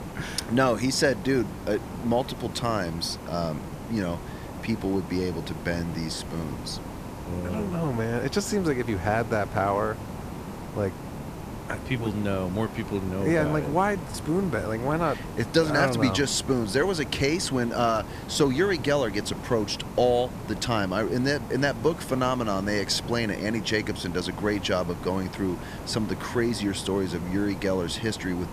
No, he said, dude, uh, multiple times, um, you know, people would be able to bend these spoons. Whoa. I don't know, man. It just seems like if you had that power, like, People know. More people know. Yeah, about and like it. why spoon? Like, why not? It doesn't I have to know. be just spoons. There was a case when uh so Yuri Geller gets approached all the time. I in that in that book, Phenomenon, they explain it. Annie Jacobson does a great job of going through some of the crazier stories of Yuri Geller's history